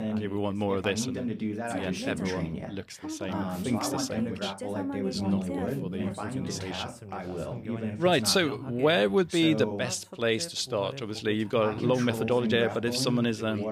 okay, we want more of this, and then in the end everyone looks the same and thinks the same, which is not good for the organization. Right. So where would be the best place to start? Obviously, you've got a long methodology, but if someone is um,